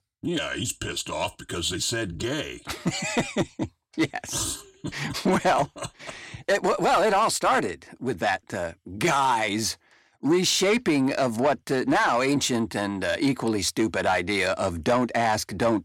Yeah, he's pissed off because they said gay. yes. well, it, well, it all started with that uh, guys reshaping of what uh, now ancient and uh, equally stupid idea of don't ask, don't